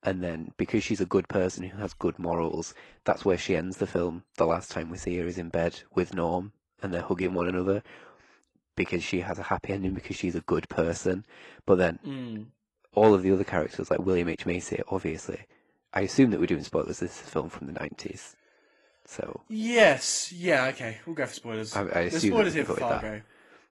and then because she's a good person who has good morals, that's where she ends the film the last time we see her is in bed with Norm and they're hugging one another because she has a happy ending because she's a good person. But then mm. all of the other characters, like William H. Macy, obviously I assume that we're doing spoilers, this is a film from the nineties. So Yes, yeah, okay. We'll go for spoilers. i, I the assume spoilers here for